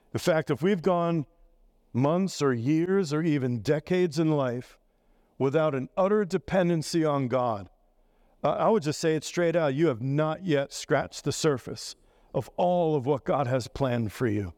In fact, if we've gone months or years or even decades in life without an utter dependency on God, I would just say it straight out you have not yet scratched the surface of all of what God has planned for you.